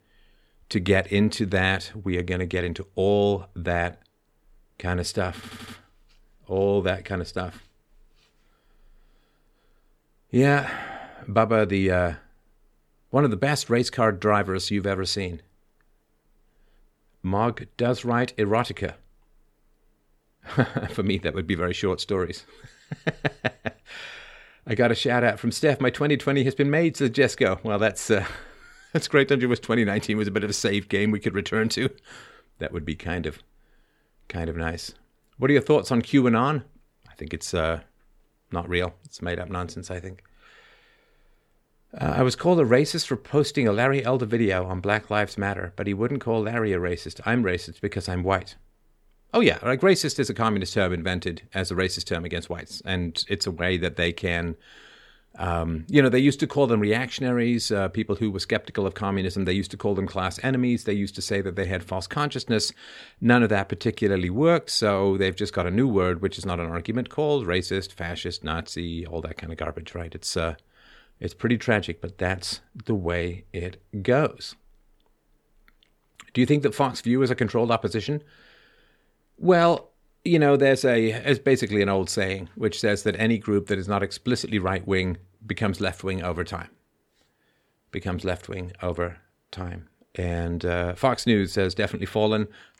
to get into that. We are gonna get into all that kind of stuff. All that kind of stuff. Yeah, Baba, the uh, one of the best race car drivers you've ever seen. Mog does write erotica. For me that would be very short stories. I got a shout out from Steph. My twenty twenty has been made, so Jesco. Well that's uh, that's great dungeon you was twenty nineteen was a bit of a safe game we could return to. That would be kind of kind of nice. What are your thoughts on QAnon? I think it's uh, not real. It's made up nonsense, I think. Uh, I was called a racist for posting a Larry Elder video on Black Lives Matter, but he wouldn't call Larry a racist. I'm racist because I'm white. Oh, yeah, like racist is a communist term invented as a racist term against whites. And it's a way that they can, um, you know, they used to call them reactionaries, uh, people who were skeptical of communism. They used to call them class enemies. They used to say that they had false consciousness. None of that particularly worked. So they've just got a new word, which is not an argument, called racist, fascist, Nazi, all that kind of garbage, right? It's, uh, it's pretty tragic, but that's the way it goes. Do you think that Fox View is a controlled opposition? Well, you know, there's a, it's basically an old saying which says that any group that is not explicitly right-wing becomes left-wing over time. Becomes left-wing over time. And uh, Fox News has definitely fallen.